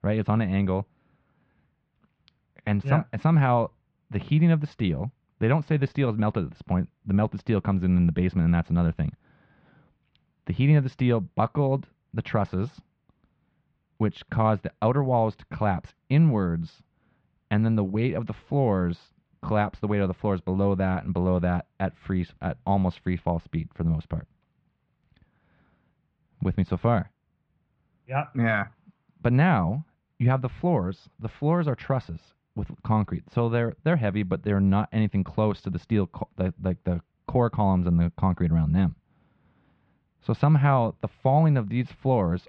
right it's on an angle and, some, yeah. and somehow the heating of the steel they don't say the steel is melted at this point the melted steel comes in in the basement and that's another thing the heating of the steel buckled the trusses which caused the outer walls to collapse inwards, and then the weight of the floors collapsed the weight of the floors below that, and below that, at free at almost free fall speed for the most part. With me so far? Yeah. Yeah. But now you have the floors. The floors are trusses with concrete, so they're they're heavy, but they're not anything close to the steel, like co- the, the, the core columns and the concrete around them. So somehow the falling of these floors